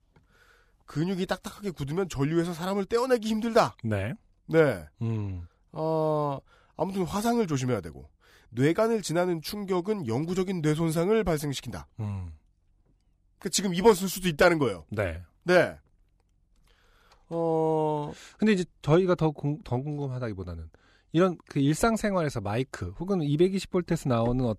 근육이 딱딱하게 굳으면 전류에서 사람을 떼어내기 힘들다. 네. 네. 음. 어, 아무튼 화상을 조심해야 되고 뇌관을 지나는 충격은 영구적인 뇌손상을 발생시킨다. 음. 그, 지금 입었을 수도 있다는 거예요. 네. 네. 어. 근데 이제, 저희가 더더 궁금하다기 보다는, 이런, 그, 일상생활에서 마이크, 혹은 2 2 0볼트에서 나오는